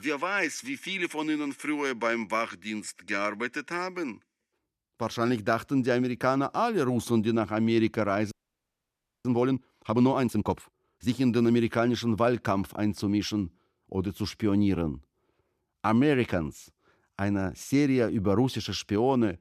Wer weiß, wie viele von ihnen früher beim Wachdienst gearbeitet haben? Wahrscheinlich dachten die Amerikaner, alle Russen, die nach Amerika reisen wollen, haben nur eins im Kopf sich in den amerikanischen Wahlkampf einzumischen oder zu spionieren. Americans, eine Serie über russische Spione,